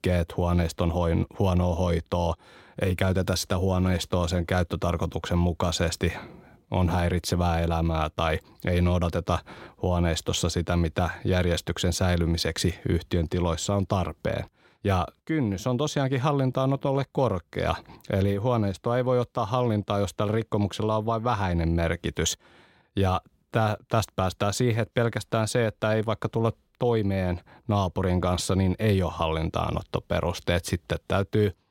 huoneiston hoin, huonoa hoitoa. Ei käytetä sitä huoneistoa sen käyttötarkoituksen mukaisesti. On häiritsevää elämää tai ei noudateta huoneistossa sitä, mitä järjestyksen säilymiseksi yhtiön tiloissa on tarpeen. Ja kynnys on tosiaankin hallintaanotolle korkea. Eli huoneistoa ei voi ottaa hallintaa jos tällä rikkomuksella on vain vähäinen merkitys. Ja tästä päästään siihen, että pelkästään se, että ei vaikka tulla toimeen naapurin kanssa, niin ei ole hallintaanottoperusteet. Sitten täytyy